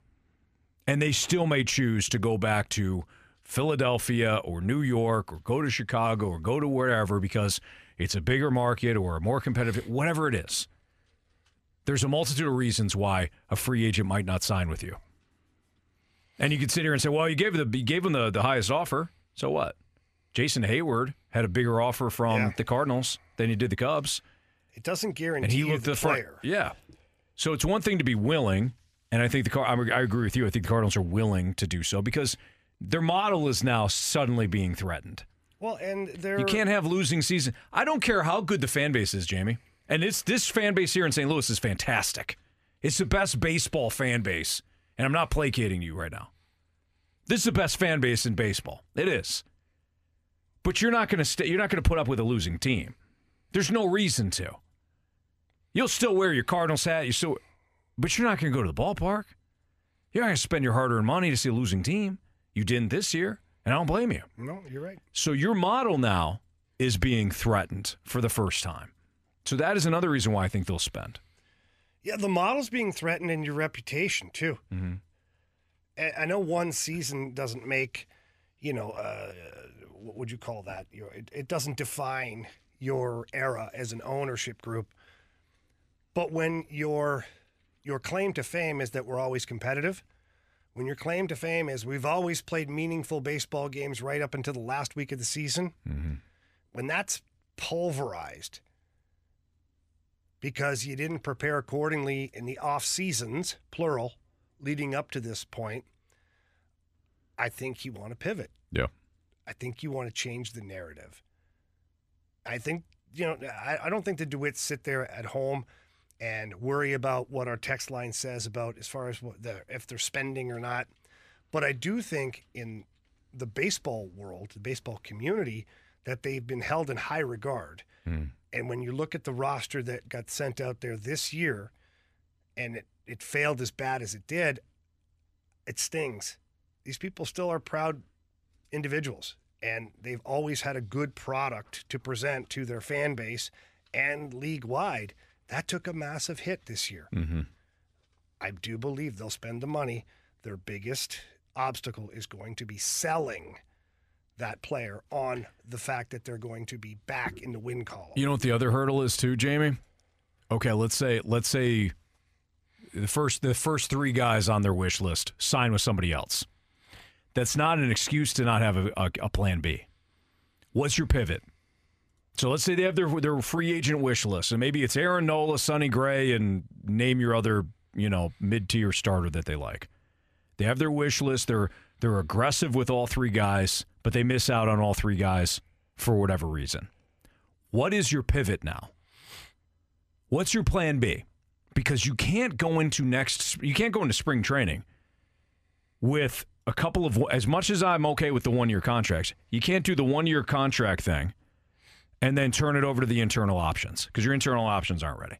And they still may choose to go back to Philadelphia or New York or go to Chicago or go to wherever because it's a bigger market or a more competitive, whatever it is. There's a multitude of reasons why a free agent might not sign with you. And you could sit here and say, well, you gave, the, you gave them the, the highest offer. So what? Jason Hayward had a bigger offer from yeah. the Cardinals than he did the Cubs. It doesn't guarantee he the fire. Yeah, so it's one thing to be willing, and I think the i agree with you. I think the Cardinals are willing to do so because their model is now suddenly being threatened. Well, and you can't have losing season. I don't care how good the fan base is, Jamie, and it's, this fan base here in St. Louis is fantastic. It's the best baseball fan base, and I'm not placating you right now. This is the best fan base in baseball. It is, but you're not going to stay. You're not going to put up with a losing team there's no reason to you'll still wear your cardinal's hat you still but you're not going to go to the ballpark you're not going to spend your hard-earned money to see a losing team you didn't this year and i don't blame you no you're right so your model now is being threatened for the first time so that is another reason why i think they'll spend yeah the model's being threatened and your reputation too mm-hmm. i know one season doesn't make you know uh, what would you call that it doesn't define your era as an ownership group but when your your claim to fame is that we're always competitive when your claim to fame is we've always played meaningful baseball games right up until the last week of the season mm-hmm. when that's pulverized because you didn't prepare accordingly in the off seasons plural leading up to this point i think you want to pivot yeah i think you want to change the narrative I think, you know, I don't think the DeWitts sit there at home and worry about what our text line says about as far as what they're, if they're spending or not. But I do think in the baseball world, the baseball community, that they've been held in high regard. Hmm. And when you look at the roster that got sent out there this year and it, it failed as bad as it did, it stings. These people still are proud individuals. And they've always had a good product to present to their fan base and league wide. That took a massive hit this year. Mm-hmm. I do believe they'll spend the money. Their biggest obstacle is going to be selling that player on the fact that they're going to be back in the win column. You know what the other hurdle is, too, Jamie? Okay, let's say, let's say the, first, the first three guys on their wish list sign with somebody else. That's not an excuse to not have a, a, a plan B. What's your pivot? So let's say they have their their free agent wish list, and maybe it's Aaron Nola, Sunny Gray, and name your other you know mid tier starter that they like. They have their wish list. They're they're aggressive with all three guys, but they miss out on all three guys for whatever reason. What is your pivot now? What's your plan B? Because you can't go into next. You can't go into spring training with. A couple of as much as I'm okay with the one-year contracts, you can't do the one-year contract thing, and then turn it over to the internal options because your internal options aren't ready.